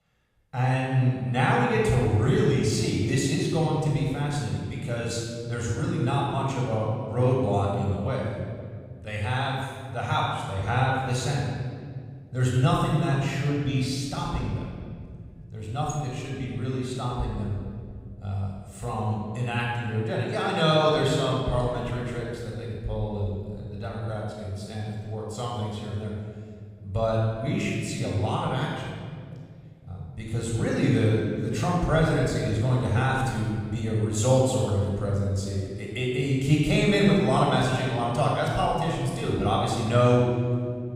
And now we get to really see this is going to be fascinating because there's really not much of a roadblock in the way. They have the House, they have the Senate. There's nothing that should be stopping them. There's nothing that should be really stopping them uh, from enacting their agenda. Yeah, I know there's some parliamentary tricks that they can pull, and the Democrats can stand to thwart some things here and there, but we should see a lot of action. Uh, because really the, the Trump presidency is going to have to be a results-oriented presidency it, it, it, he came in with a lot of messaging and a lot of talk as politicians do but obviously no